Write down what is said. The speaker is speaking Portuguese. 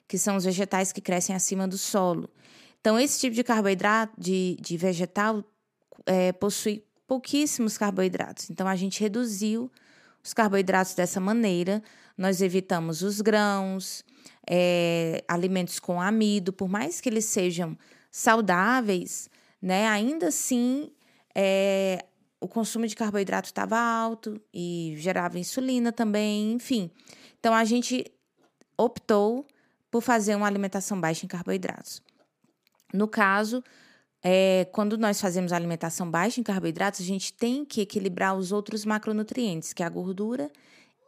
Que são os vegetais que crescem acima do solo. Então esse tipo de carboidrato de de vegetal é, possui pouquíssimos carboidratos. Então a gente reduziu os carboidratos dessa maneira nós evitamos os grãos é, alimentos com amido por mais que eles sejam saudáveis né ainda assim é, o consumo de carboidrato estava alto e gerava insulina também enfim então a gente optou por fazer uma alimentação baixa em carboidratos no caso é, quando nós fazemos alimentação baixa em carboidratos a gente tem que equilibrar os outros macronutrientes que é a gordura